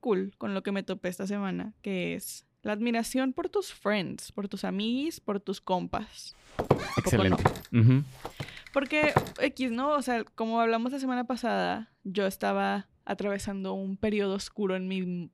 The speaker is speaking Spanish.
cool con lo que me topé esta semana, que es la admiración por tus friends, por tus amigos, por tus compas. ¿A Excelente. Poco no? uh-huh. Porque, X, ¿no? O sea, como hablamos la semana pasada, yo estaba atravesando un periodo oscuro en mi